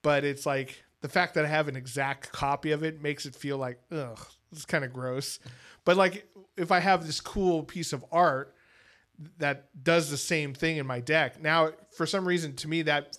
but it's like the fact that I have an exact copy of it makes it feel like Ugh, it's kind of gross but like if I have this cool piece of art that does the same thing in my deck now for some reason to me that